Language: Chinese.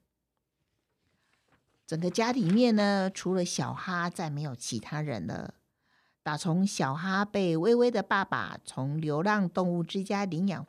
。整个家里面呢，除了小哈，再没有其他人了。打从小哈被微微的爸爸从流浪动物之家领养